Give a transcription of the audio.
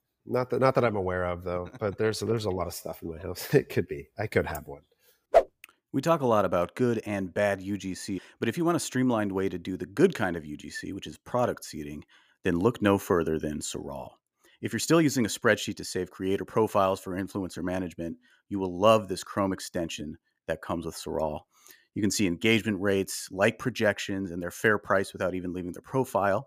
Not that, not that i'm aware of though but there's, there's a lot of stuff in my house it could be i could have one we talk a lot about good and bad ugc but if you want a streamlined way to do the good kind of ugc which is product seeding then look no further than soral if you're still using a spreadsheet to save creator profiles for influencer management you will love this chrome extension that comes with soral you can see engagement rates like projections and their fair price without even leaving the profile